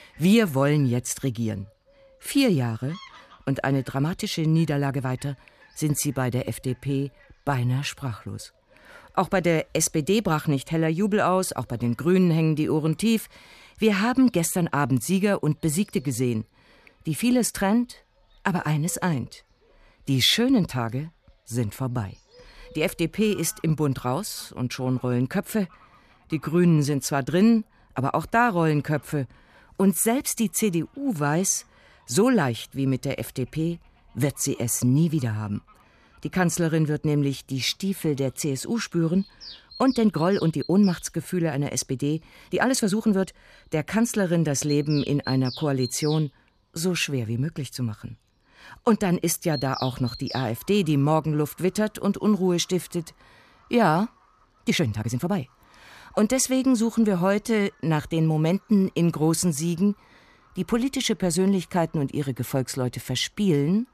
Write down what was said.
Wir wollen jetzt regieren. Vier Jahre und eine dramatische Niederlage weiter. Sind Sie bei der FDP beinahe sprachlos? Auch bei der SPD brach nicht heller Jubel aus, auch bei den Grünen hängen die Ohren tief. Wir haben gestern Abend Sieger und Besiegte gesehen, die vieles trennt, aber eines eint. Die schönen Tage sind vorbei. Die FDP ist im Bund raus und schon rollen Köpfe. Die Grünen sind zwar drin, aber auch da rollen Köpfe. Und selbst die CDU weiß, so leicht wie mit der FDP wird sie es nie wieder haben. Die Kanzlerin wird nämlich die Stiefel der CSU spüren und den Groll und die Ohnmachtsgefühle einer SPD, die alles versuchen wird, der Kanzlerin das Leben in einer Koalition so schwer wie möglich zu machen. Und dann ist ja da auch noch die AfD, die Morgenluft wittert und Unruhe stiftet. Ja, die schönen Tage sind vorbei. Und deswegen suchen wir heute nach den Momenten in großen Siegen, die politische Persönlichkeiten und ihre Gefolgsleute verspielen,